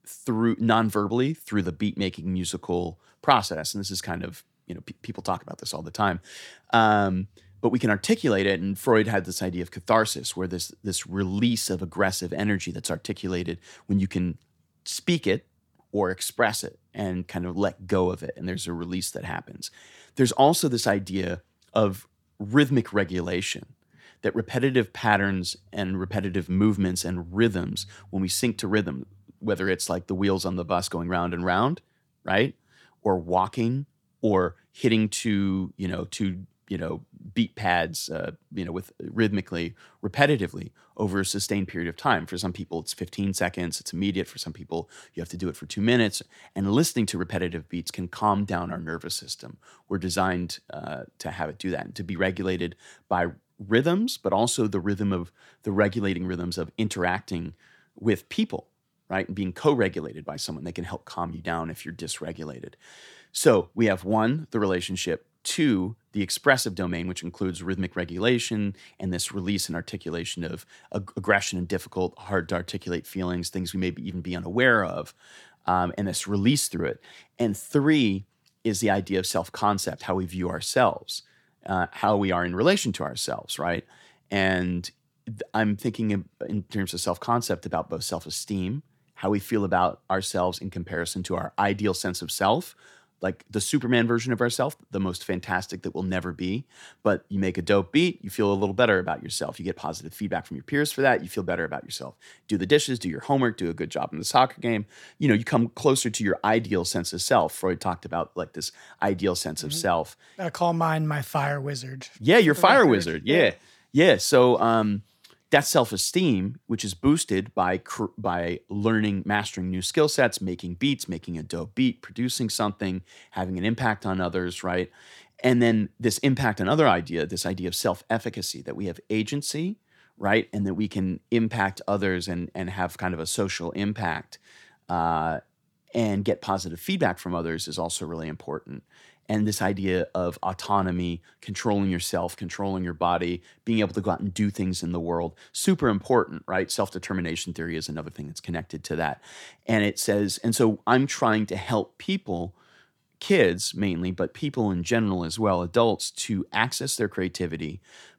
through non-verbally through the beat-making musical process and this is kind of you know pe- people talk about this all the time um, but we can articulate it and freud had this idea of catharsis where this this release of aggressive energy that's articulated when you can speak it or express it and kind of let go of it and there's a release that happens there's also this idea of rhythmic regulation that repetitive patterns and repetitive movements and rhythms when we sync to rhythm whether it's like the wheels on the bus going round and round right or walking or hitting to you know to you know, beat pads, uh, you know, with rhythmically, repetitively over a sustained period of time. For some people it's 15 seconds, it's immediate. For some people you have to do it for two minutes and listening to repetitive beats can calm down our nervous system. We're designed, uh, to have it do that and to be regulated by rhythms, but also the rhythm of the regulating rhythms of interacting with people, right. And being co-regulated by someone that can help calm you down if you're dysregulated. So we have one, the relationship, two, the expressive domain, which includes rhythmic regulation and this release and articulation of aggression and difficult, hard to articulate feelings, things we may be, even be unaware of, um, and this release through it. And three is the idea of self concept, how we view ourselves, uh, how we are in relation to ourselves, right? And th- I'm thinking in terms of self concept about both self esteem, how we feel about ourselves in comparison to our ideal sense of self like the superman version of ourselves the most fantastic that will never be but you make a dope beat you feel a little better about yourself you get positive feedback from your peers for that you feel better about yourself do the dishes do your homework do a good job in the soccer game you know you come closer to your ideal sense of self freud talked about like this ideal sense of mm-hmm. self i call mine my fire wizard yeah your fire record. wizard yeah. yeah yeah so um that self-esteem, which is boosted by, by learning, mastering new skill sets, making beats, making a dope beat, producing something, having an impact on others, right, and then this impact on other idea, this idea of self-efficacy that we have agency, right, and that we can impact others and and have kind of a social impact, uh, and get positive feedback from others, is also really important and this idea of autonomy controlling yourself controlling your body being able to go out and do things in the world super important right self-determination theory is another thing that's connected to that and it says and so i'm trying to help people kids mainly but people in general as well adults to access their creativity